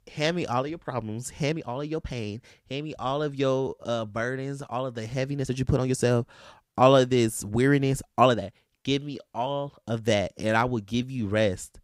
Hand me all of your problems. Hand me all of your pain. Hand me all of your uh, burdens. All of the heaviness that you put on yourself. All of this weariness. All of that. Give me all of that, and I will give you rest.